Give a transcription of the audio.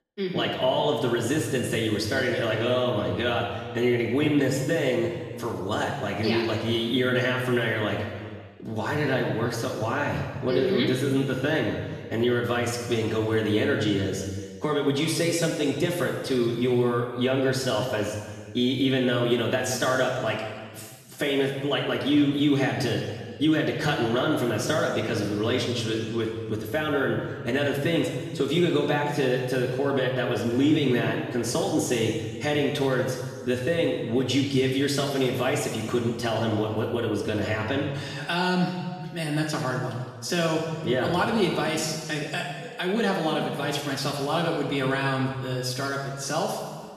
like all of the resistance that you were starting to like. Oh my god! And you're going to win this thing for what? Like yeah. like a year and a half from now, you're like why did i work so why What is mm-hmm. this isn't the thing and your advice being go where the energy is corbett would you say something different to your younger self as e- even though you know that startup like f- famous like like you you had to you had to cut and run from that startup because of the relationship with, with with the founder and and other things so if you could go back to to the corbett that was leaving that consultancy heading towards the thing: Would you give yourself any advice if you couldn't tell him what what, what it was going to happen? Um, man, that's a hard one. So, yeah. a lot of the advice I, I I would have a lot of advice for myself. A lot of it would be around the startup itself.